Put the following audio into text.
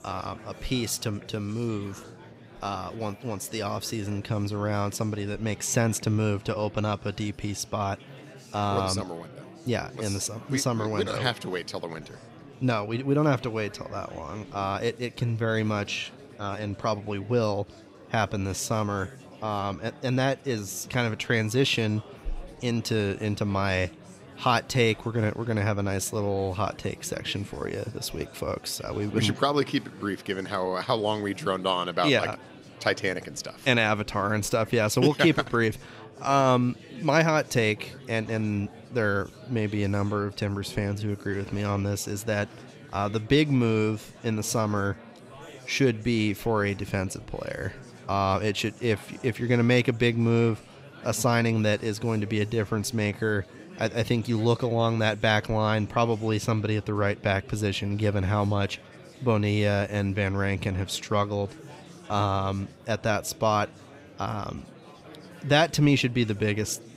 uh, a piece to to move. Uh, once once the off season comes around, somebody that makes sense to move to open up a DP spot. Um, or the summer window, yeah, Let's, in the, the we, summer we, window. We don't have to wait till the winter. No, we, we don't have to wait till that long. Uh, it it can very much uh, and probably will happen this summer. Um, and, and that is kind of a transition into into my hot take. We're gonna we're gonna have a nice little hot take section for you this week, folks. Uh, we've been, we should probably keep it brief, given how how long we droned on about yeah. like, Titanic and stuff. And Avatar and stuff. Yeah. So we'll keep it brief. Um my hot take, and and there may be a number of Timbers fans who agree with me on this, is that uh, the big move in the summer should be for a defensive player. Uh it should if if you're gonna make a big move, a signing that is going to be a difference maker, I, I think you look along that back line, probably somebody at the right back position, given how much Bonilla and Van Rankin have struggled. Um, at that spot, um, that to me should be the biggest